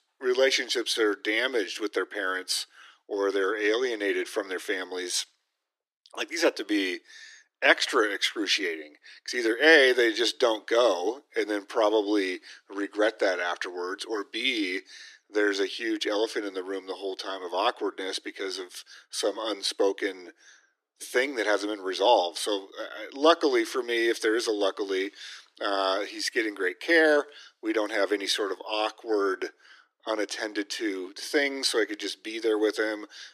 relationships are damaged with their parents. Or they're alienated from their families. Like these have to be extra excruciating. Cause either A, they just don't go and then probably regret that afterwards. Or B, there's a huge elephant in the room the whole time of awkwardness because of some unspoken thing that hasn't been resolved. So, uh, luckily for me, if there is a luckily, uh, he's getting great care. We don't have any sort of awkward unattended to things so i could just be there with him